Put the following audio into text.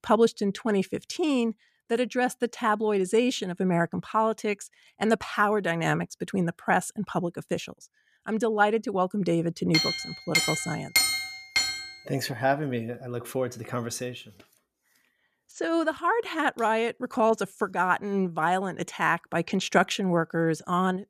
published in 2015, that addressed the tabloidization of American politics and the power dynamics between the press and public officials. I'm delighted to welcome David to New Books and Political Science. Thanks for having me. I look forward to the conversation. So, the Hard Hat Riot recalls a forgotten violent attack by construction workers on